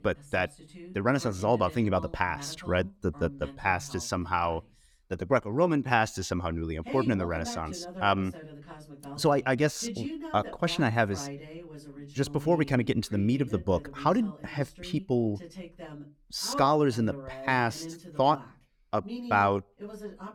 but that the renaissance is all about thinking about the past right that the, the past is somehow that the greco-roman past is somehow newly important in the renaissance um, so I, I guess a question i have is just before we kind of get into the meat of the book how did have people scholars in the past thought about